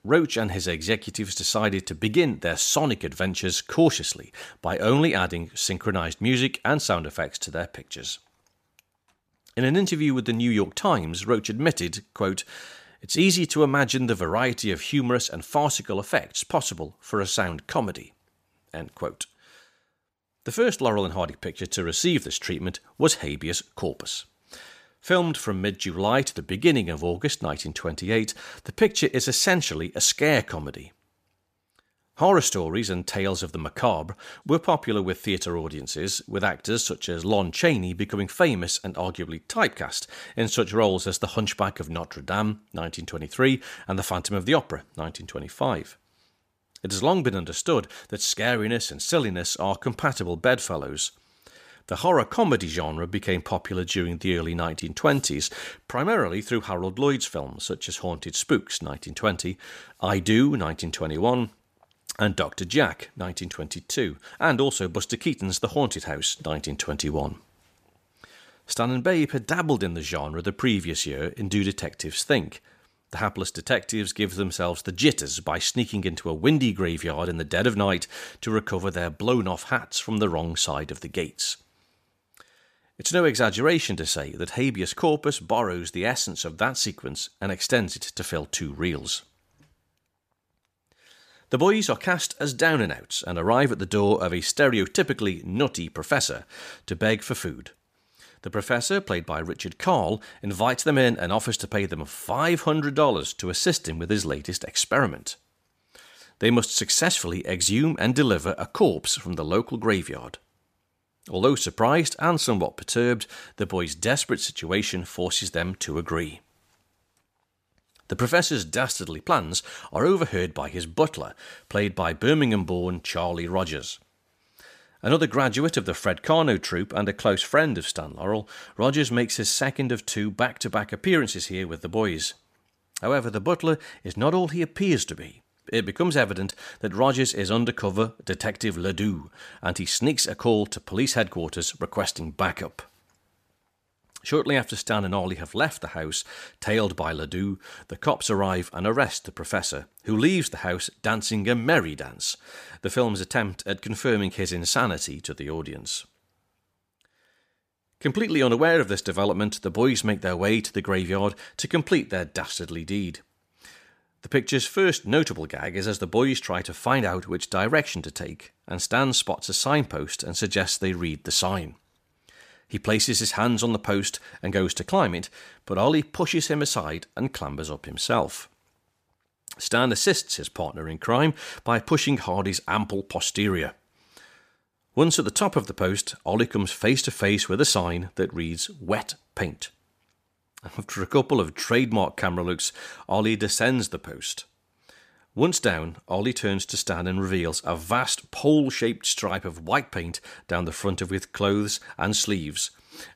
roach and his executives decided to begin their sonic adventures cautiously by only adding synchronized music and sound effects to their pictures in an interview with the new york times roach admitted quote it's easy to imagine the variety of humorous and farcical effects possible for a sound comedy end quote the first Laurel and Hardy picture to receive this treatment was Habeas Corpus. Filmed from mid-July to the beginning of August 1928, the picture is essentially a scare comedy. Horror stories and tales of the macabre were popular with theater audiences, with actors such as Lon Chaney becoming famous and arguably typecast in such roles as The Hunchback of Notre Dame (1923) and The Phantom of the Opera (1925). It has long been understood that scariness and silliness are compatible bedfellows. The horror comedy genre became popular during the early 1920s, primarily through Harold Lloyd's films such as Haunted Spooks (1920), I Do (1921), and Dr. Jack (1922), and also Buster Keaton's The Haunted House (1921). Stan and Babe had dabbled in the genre the previous year in Do Detectives Think? The hapless detectives give themselves the jitters by sneaking into a windy graveyard in the dead of night to recover their blown off hats from the wrong side of the gates. It's no exaggeration to say that habeas corpus borrows the essence of that sequence and extends it to fill two reels. The boys are cast as down and outs and arrive at the door of a stereotypically nutty professor to beg for food. The professor, played by Richard Carl, invites them in and offers to pay them $500 to assist him with his latest experiment. They must successfully exhume and deliver a corpse from the local graveyard. Although surprised and somewhat perturbed, the boy's desperate situation forces them to agree. The professor's dastardly plans are overheard by his butler, played by Birmingham born Charlie Rogers. Another graduate of the Fred Carno troupe and a close friend of Stan Laurel, Rogers makes his second of two back to back appearances here with the boys. However, the butler is not all he appears to be. It becomes evident that Rogers is undercover Detective Ledoux, and he sneaks a call to police headquarters requesting backup. Shortly after Stan and Ollie have left the house, tailed by Ledoux, the cops arrive and arrest the professor, who leaves the house dancing a merry dance, the film's attempt at confirming his insanity to the audience. Completely unaware of this development, the boys make their way to the graveyard to complete their dastardly deed. The picture's first notable gag is as the boys try to find out which direction to take, and Stan spots a signpost and suggests they read the sign. He places his hands on the post and goes to climb it, but Ollie pushes him aside and clambers up himself. Stan assists his partner in crime by pushing Hardy's ample posterior. Once at the top of the post, Ollie comes face to face with a sign that reads Wet Paint. After a couple of trademark camera looks, Ollie descends the post. Once down, Ollie turns to Stan and reveals a vast pole shaped stripe of white paint down the front of his clothes and sleeves,